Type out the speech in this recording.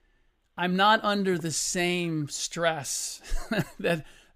i'm not under the same stress that